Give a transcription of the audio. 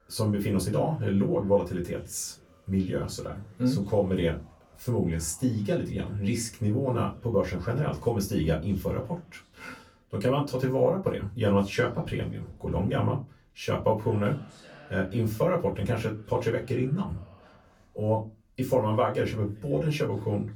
som vi befinner oss i idag, är låg volatilitets miljö så där mm. så kommer det förmodligen stiga lite grann. Risknivåerna på börsen generellt kommer stiga inför rapport. Då kan man ta tillvara på det genom att köpa premium, gå långt gamma, köpa optioner eh, inför rapporten, kanske ett par tre veckor innan. Och i form av en vagga, köpa både en köpoption